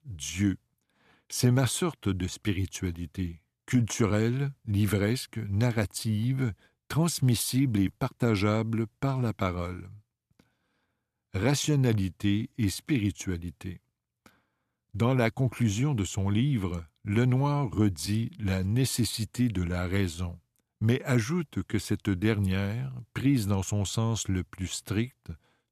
Dieu. C'est ma sorte de spiritualité, culturelle, livresque, narrative, transmissible et partageable par la parole. Rationalité et spiritualité. Dans la conclusion de son livre, Lenoir redit la nécessité de la raison, mais ajoute que cette dernière, prise dans son sens le plus strict,